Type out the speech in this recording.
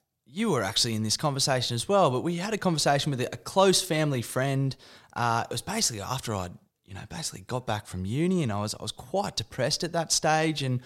you were actually in this conversation as well, but we had a conversation with a close family friend. Uh, it was basically after I'd, you know, basically got back from uni, and I was, I was quite depressed at that stage, and,